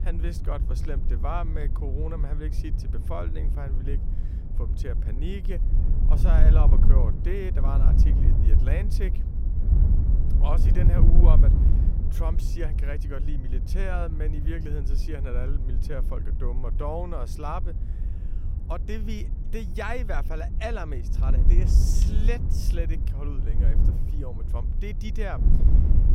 Han vidste godt, hvor slemt det var med corona, men han vil ikke sige det til befolkningen, for han ville ikke få dem til at panikke. Og så er alle op og køre over det. Der var en artikel i The Atlantic, også i den her uge, om at Trump siger, at han kan rigtig godt lide militæret, men i virkeligheden så siger han, at alle militærfolk er dumme og dogne og slappe. Og det, vi, det jeg i hvert fald er allermest træt af, det er jeg slet, slet ikke kan holde ud længere efter fire år med Trump, det er de der